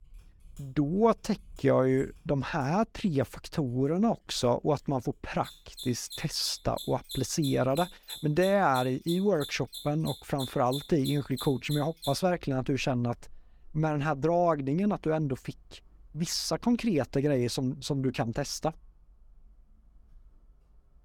då täcker jag ju de här tre faktorerna också och att man får praktiskt testa och applicera det. Men det är i workshopen och framförallt i enskild Men jag hoppas verkligen att du känner att med den här dragningen att du ändå fick vissa konkreta grejer som, som du kan testa.